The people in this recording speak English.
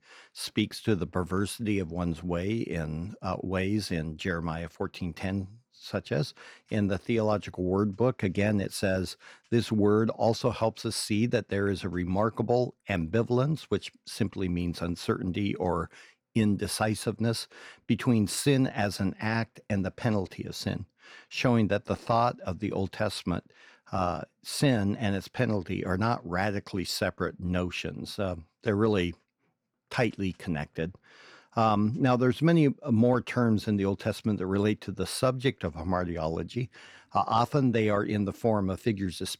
speaks to the perversity of one's way in uh, ways in jeremiah 14.10 such as in the theological word book again it says this word also helps us see that there is a remarkable ambivalence which simply means uncertainty or indecisiveness between sin as an act and the penalty of sin showing that the thought of the old testament uh, sin and its penalty are not radically separate notions uh, they're really tightly connected um, now there's many more terms in the old testament that relate to the subject of homardiology. Uh, often they are in the form of figures of